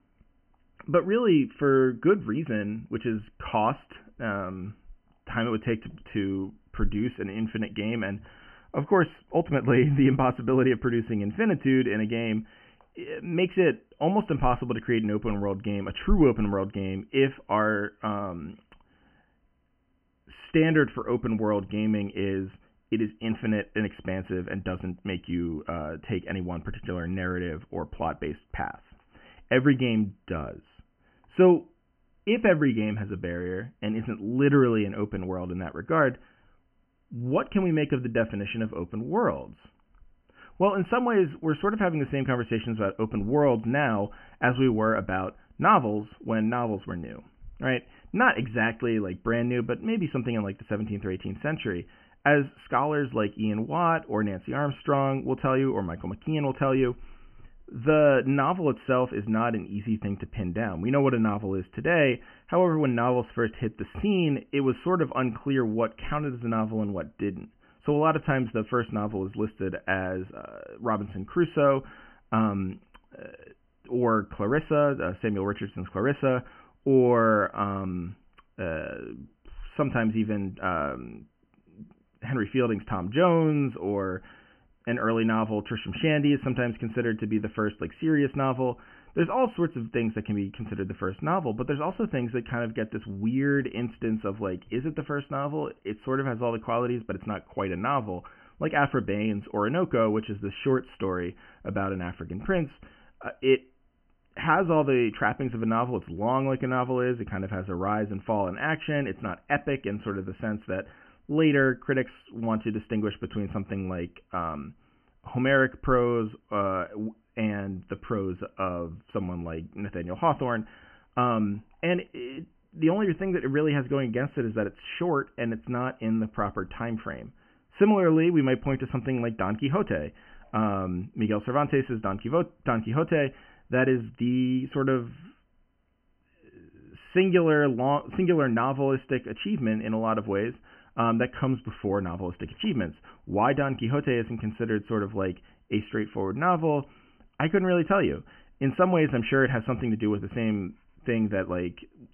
but really for good reason which is cost um, time it would take to, to produce an infinite game and of course ultimately the impossibility of producing infinitude in a game it makes it almost impossible to create an open world game a true open world game if our um, standard for open world gaming is it is infinite and expansive and doesn't make you uh, take any one particular narrative or plot based path. Every game does. So, if every game has a barrier and isn't literally an open world in that regard, what can we make of the definition of open worlds? Well, in some ways, we're sort of having the same conversations about open worlds now as we were about novels when novels were new, right? Not exactly like brand new, but maybe something in like the 17th or 18th century. As scholars like Ian Watt or Nancy Armstrong will tell you, or Michael McKeon will tell you, the novel itself is not an easy thing to pin down. We know what a novel is today. However, when novels first hit the scene, it was sort of unclear what counted as a novel and what didn't. So, a lot of times, the first novel is listed as uh, Robinson Crusoe um, uh, or Clarissa, uh, Samuel Richardson's Clarissa, or um, uh, sometimes even. Um, Henry Fielding's Tom Jones, or an early novel, Trisham Shandy is sometimes considered to be the first, like, serious novel. There's all sorts of things that can be considered the first novel, but there's also things that kind of get this weird instance of, like, is it the first novel? It sort of has all the qualities, but it's not quite a novel, like Afro Orinoco, which is the short story about an African prince. Uh, it has all the trappings of a novel. It's long, like a novel is. It kind of has a rise and fall in action. It's not epic, in sort of the sense that. Later, critics want to distinguish between something like um, Homeric prose uh, w- and the prose of someone like Nathaniel Hawthorne. Um, and it, the only thing that it really has going against it is that it's short and it's not in the proper time frame. Similarly, we might point to something like Don Quixote. Um, Miguel Cervantes' is Don, Quivo- Don Quixote, that is the sort of singular, lo- singular novelistic achievement in a lot of ways. Um, that comes before novelistic achievements. Why Don Quixote isn't considered sort of like a straightforward novel, I couldn't really tell you. In some ways, I'm sure it has something to do with the same thing that like